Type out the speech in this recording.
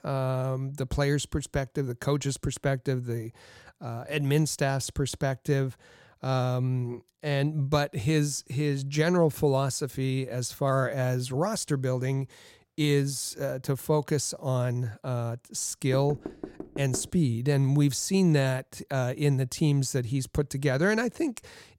um, the players' perspective, the coach's perspective, the uh, admin staff's perspective. Um, and but his his general philosophy as far as roster building is uh, to focus on uh, skill. And speed, and we've seen that uh, in the teams that he's put together. And I think